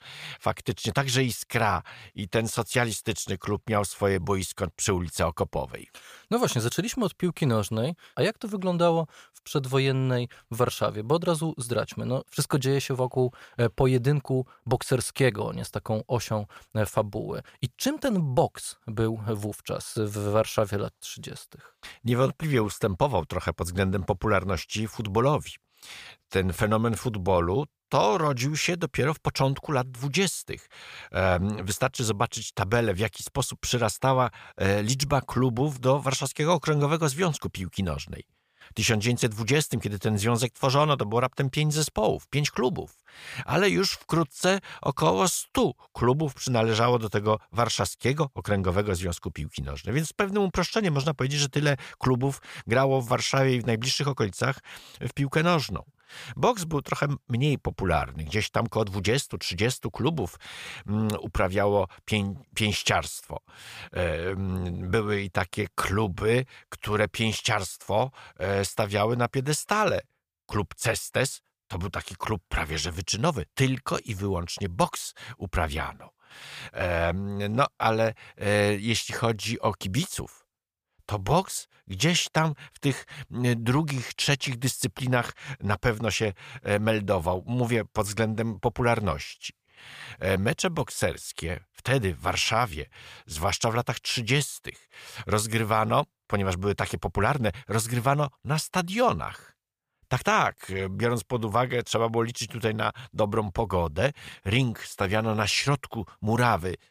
faktycznie, także Iskra i ten socjalistyczny klub miał swoje boisko przy ulicy Okopowej. No właśnie, zaczęliśmy od piłki nożnej, a jak to wyglądało przedwojennej w Warszawie, bo od razu zdradźmy, no wszystko dzieje się wokół pojedynku bokserskiego, nie z taką osią fabuły. I czym ten boks był wówczas w Warszawie lat 30.? Niewątpliwie ustępował trochę pod względem popularności futbolowi. Ten fenomen futbolu to rodził się dopiero w początku lat 20. Wystarczy zobaczyć tabelę, w jaki sposób przyrastała liczba klubów do Warszawskiego Okręgowego Związku Piłki Nożnej. 1920, kiedy ten związek tworzono, to było raptem pięć zespołów, pięć klubów, ale już wkrótce około stu klubów przynależało do tego warszawskiego Okręgowego Związku Piłki Nożnej. Więc z pewnym uproszczeniem można powiedzieć, że tyle klubów grało w Warszawie i w najbliższych okolicach w piłkę nożną. Boks był trochę mniej popularny. Gdzieś tam koło 20-30 klubów uprawiało pie- pięściarstwo. Były i takie kluby, które pięściarstwo stawiały na piedestale. Klub Cestes to był taki klub prawie że wyczynowy. Tylko i wyłącznie boks uprawiano. No ale jeśli chodzi o kibiców, to boks gdzieś tam w tych drugich, trzecich dyscyplinach na pewno się meldował. Mówię pod względem popularności. Mecze bokserskie wtedy w Warszawie, zwłaszcza w latach 30., rozgrywano, ponieważ były takie popularne, rozgrywano na stadionach. Tak, tak, biorąc pod uwagę, trzeba było liczyć tutaj na dobrą pogodę. Ring stawiano na środku murawy yy,